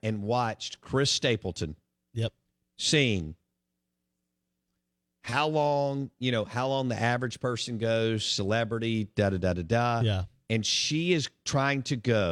and watched Chris Stapleton. Yep. Sing how long you know how long the average person goes celebrity da-da-da-da-da yeah. and she is trying to go